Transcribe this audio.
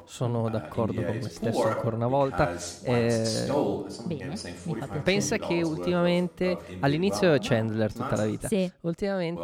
Sono d'accordo con me stesso ancora una volta. Eh, Bene, mi fa piacere. Pensa che ultimamente, all'inizio Chandler tutta la vita, sì.